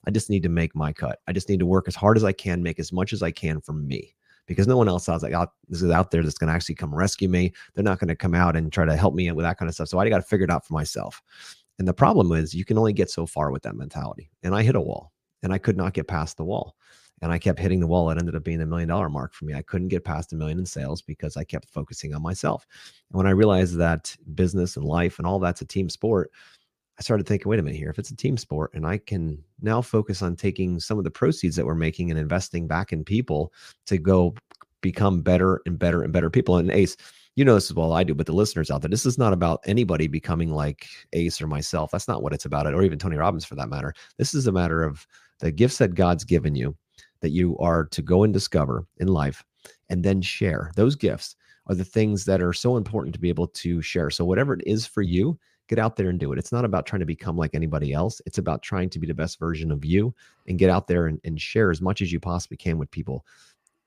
i just need to make my cut i just need to work as hard as i can make as much as i can for me because no one else I was like, oh, this is out there that's gonna actually come rescue me. They're not gonna come out and try to help me with that kind of stuff. So I gotta figure it out for myself. And the problem is you can only get so far with that mentality. And I hit a wall and I could not get past the wall. And I kept hitting the wall. It ended up being a million dollar mark for me. I couldn't get past a million in sales because I kept focusing on myself. And when I realized that business and life and all that's a team sport. I started thinking, wait a minute here, if it's a team sport and I can now focus on taking some of the proceeds that we're making and investing back in people to go become better and better and better people. And Ace, you know this is what I do, but the listeners out there, this is not about anybody becoming like Ace or myself. That's not what it's about, or even Tony Robbins for that matter. This is a matter of the gifts that God's given you that you are to go and discover in life and then share. Those gifts are the things that are so important to be able to share. So whatever it is for you, Get out there and do it. It's not about trying to become like anybody else. It's about trying to be the best version of you and get out there and, and share as much as you possibly can with people.